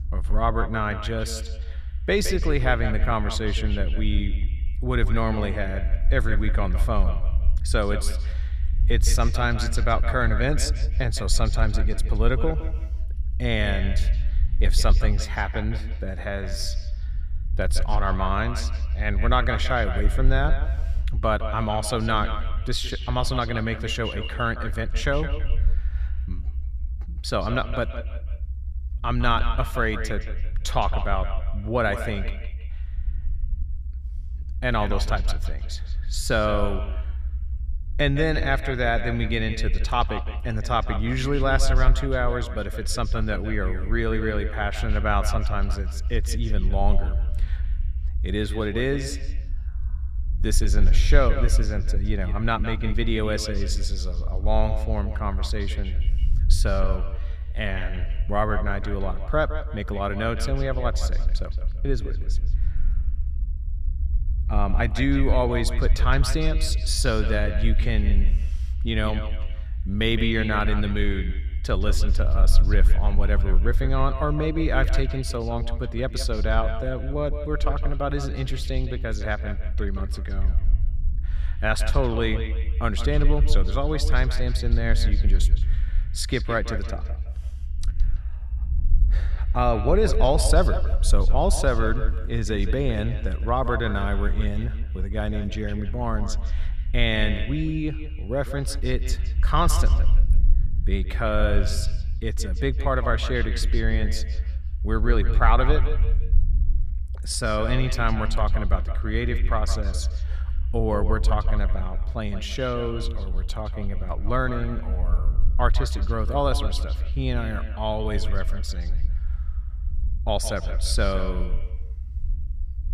of Robert and I just basically having the conversation that we would have normally had every week on the phone. So it's it's sometimes it's about current events and so sometimes it gets political and if something's happened that has that's on our minds and we're not going to shy away from that but i'm also not this i'm also not going to make the show a current event show so i'm not but i'm not afraid to talk about what i think and all those types of things so and then after that then we get into the topic and the topic usually lasts around two hours but if it's something that we are really really passionate about sometimes it's it's even longer it is what it is this isn't a show this isn't a you know i'm not making video essays this is a, a long form conversation so and robert and i do a lot of prep make a lot of notes and we have a lot to say so it is what it is um, I do always put timestamps so that you can, you know, maybe you're not in the mood to listen to us riff on whatever we're riffing on, or maybe I've taken so long to put the episode out that what we're talking about isn't interesting because it happened three months ago. And that's totally understandable. So there's always timestamps in there so you can just skip right to the topic. Uh, what is all severed? so all severed is a band that robert and i were in with a guy named jeremy barnes, and we reference it constantly because it's a big part of our shared experience. we're really proud of it. so anytime we're talking about the creative process or we're talking about playing shows or we're talking about learning or artistic growth, all that sort of stuff, he and i are always referencing all severed so